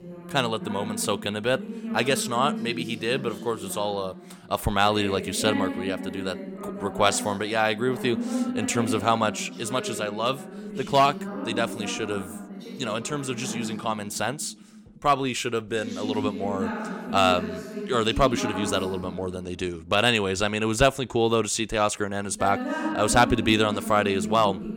kind of let the moment soak in a bit i guess not maybe he did but of course it's all a, a formality like you said mark where you have to do that Request form, but yeah, I agree with you in terms of how much, as much as I love the clock, they definitely should have, you know, in terms of just using common sense, probably should have been a little bit more, um, or they probably should have used that a little bit more than they do. But, anyways, I mean, it was definitely cool though to see Teoscar and Anna's back. I was happy to be there on the Friday as well.